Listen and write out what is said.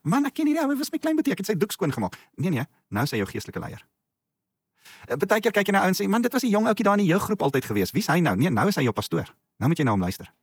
Man, ek ken hierdie ou, hy was my klein bottiek, het sy doek skoongemaak. Nee nee, nou sê jou geestelike leier. Baie keer kyk jy na ouens sê man, dit was 'n jong ouetjie daar in die jeuggroep altyd geweest. Wie's hy nou? Nee, nou is hy jou pastoor. Nou moet jy na nou hom luister.